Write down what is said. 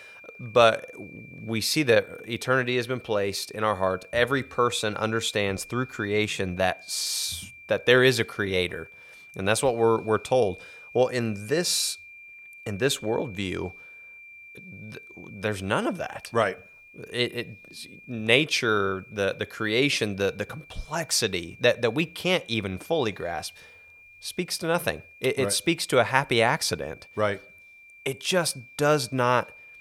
but we see that eternity has been placed in our hearts. Every person understands through creation that that there is a creator, and that's what we're, we're told. Well, in this in this worldview, th- there's none of that. Right. It, it nature the the creation the, the complexity that, that we can't even fully grasp speaks to nothing it, it right. speaks to a happy accident right it just does not